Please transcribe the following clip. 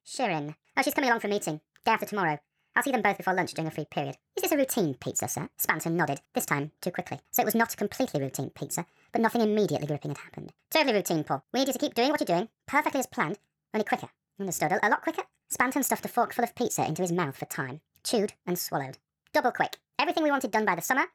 Shirin. Oh she's coming along for a meeting. Day after tomorrow. I'll see them both before lunch during a free period. Is this a routine pizza, sir? Spanton nodded, this time too quickly. So it was not a completely routine pizza, but nothing immediately gripping had happened. Totally routine, Paul. We need you to keep doing what you're doing, perfectly as planned, only quicker. Understood. A lot quicker? Spanton stuffed a fork full of pizza into his mouth for time, chewed and swallowed. Double quick. Everything we wanted done by the summer